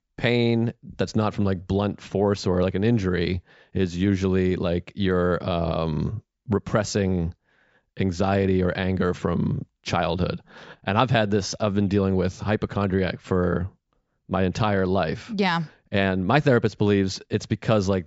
pain that's not from like blunt force or like an injury is usually like you're um, repressing anxiety or anger from childhood. And I've had this, I've been dealing with hypochondriac for my entire life. Yeah. And my therapist believes it's because like,